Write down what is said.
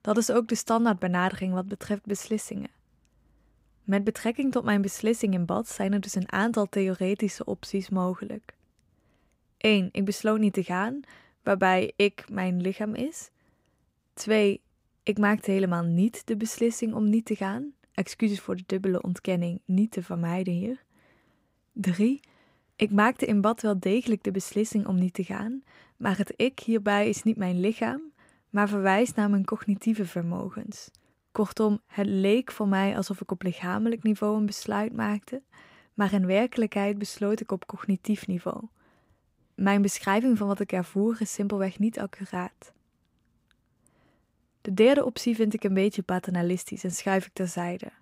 Dat is ook de standaardbenadering wat betreft beslissingen. Met betrekking tot mijn beslissing in bad zijn er dus een aantal theoretische opties mogelijk. 1. Ik besloot niet te gaan, waarbij ik mijn lichaam is. 2. Ik maakte helemaal niet de beslissing om niet te gaan. Excuses voor de dubbele ontkenning niet te vermijden hier. 3. Ik maakte in bad wel degelijk de beslissing om niet te gaan, maar het ik hierbij is niet mijn lichaam, maar verwijst naar mijn cognitieve vermogens. Kortom, het leek voor mij alsof ik op lichamelijk niveau een besluit maakte, maar in werkelijkheid besloot ik op cognitief niveau. Mijn beschrijving van wat ik ervoer is simpelweg niet accuraat. De derde optie vind ik een beetje paternalistisch en schuif ik terzijde.